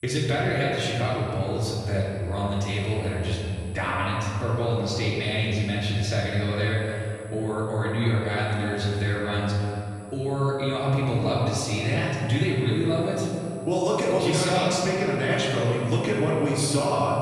is it better to have the Chicago Bulls that run the table and are just dominant or Golden State Manny as you mentioned a second ago there or or a New York Islanders of their runs or you know how people love to see that do they really love it well look at what, you what we saw what I mean? speaking of Nashville i mean look at what we saw